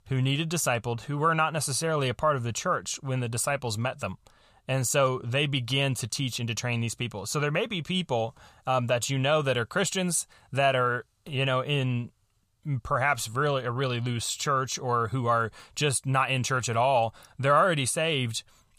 who needed discipled, who were not necessarily a part of the church when the disciples met them and so they begin to teach and to train these people so there may be people um, that you know that are christians that are you know in perhaps really a really loose church or who are just not in church at all they're already saved